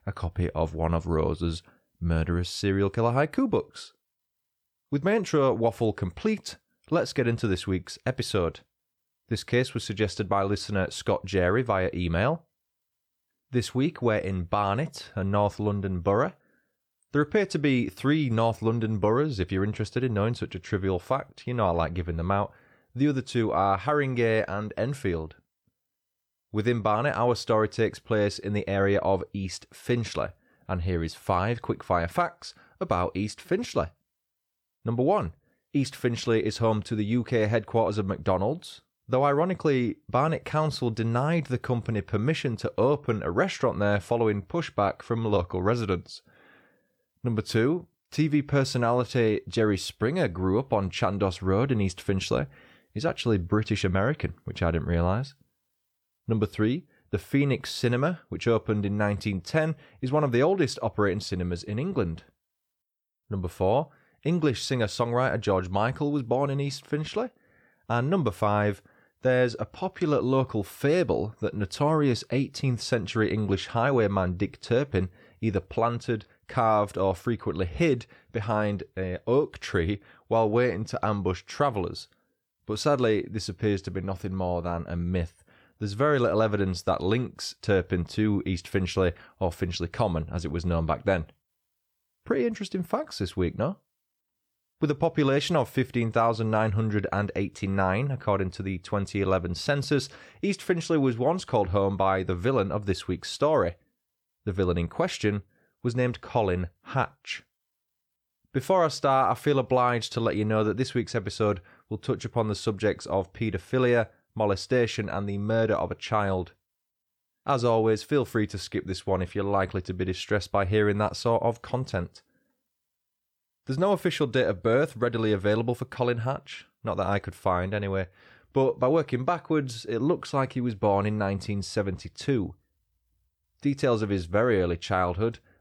a copy of one of Rose's murderous serial killer haiku books. With my intro waffle complete, let's get into this week's episode. This case was suggested by listener Scott Jerry via email. This week we're in Barnet, a North London borough. There appear to be three North London boroughs if you're interested in knowing such a trivial fact. You know I like giving them out. The other two are Haringey and Enfield. Within Barnet, our story takes place in the area of East Finchley. And here is five quickfire facts about East Finchley. Number one, East Finchley is home to the UK headquarters of McDonald's. Though ironically, Barnet Council denied the company permission to open a restaurant there following pushback from local residents. Number two, TV personality Jerry Springer grew up on Chandos Road in East Finchley, he's actually British American, which I didn't realise. Number three, the Phoenix Cinema, which opened in 1910, is one of the oldest operating cinemas in England. Number four, English singer songwriter George Michael was born in East Finchley. And number five, there's a popular local fable that notorious 18th century English highwayman Dick Turpin either planted, carved or frequently hid behind a oak tree while waiting to ambush travellers. But sadly, this appears to be nothing more than a myth. There's very little evidence that links Turpin to East Finchley or Finchley Common as it was known back then. Pretty interesting facts this week, no? With a population of 15,989, according to the 2011 census, East Finchley was once called home by the villain of this week's story. The villain in question was named Colin Hatch. Before I start, I feel obliged to let you know that this week's episode will touch upon the subjects of paedophilia, molestation, and the murder of a child. As always, feel free to skip this one if you're likely to be distressed by hearing that sort of content. There's no official date of birth readily available for Colin Hatch, not that I could find anyway, but by working backwards, it looks like he was born in 1972. Details of his very early childhood,